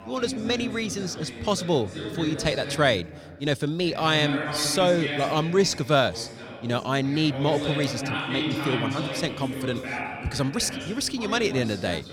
you want as many reasons as possible before you take that trade you know for me I am so like I'm risk averse you know I need multiple reasons to make me feel 100 confident because I'm risking you're risking your money at the end of the day